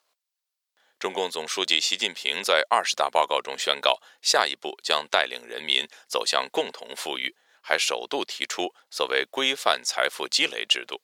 ：，中共总书记习近平在二十大报告中宣告，下一步将带领人民走向共同富裕，还首度提出所谓规范财富积累制度